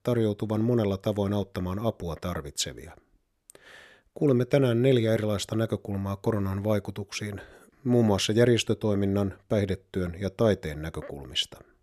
tarjoutuvan monella tavoin auttamaan apua tarvitsevia. Kuulemme tänään neljä erilaista näkökulmaa koronan vaikutuksiin, muun muassa järjestötoiminnan, päihdetyön ja taiteen näkökulmista.